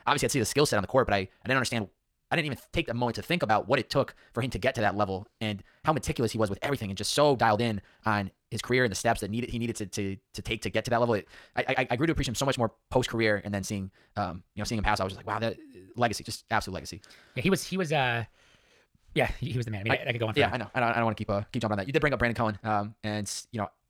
obviously I'd see the skill set on the court but I, I didn't understand I didn't even take a moment to think about what it took for him to get to that level and how meticulous he was with everything and just so dialed in on his career and the steps that needed he needed to to, to take to get to that level it I, I, I grew to appreciate him so much more post career and then seeing, um, you know, seeing him pass. I was just like, wow, the legacy, just absolute legacy. Yeah. He was, he was, uh, yeah, he, he was the man. I mean, I, I, I could go on. Further. Yeah, I know. I don't, I don't want to keep, uh, keep jumping on that. You did bring up Brandon Cohen. Um, and you know,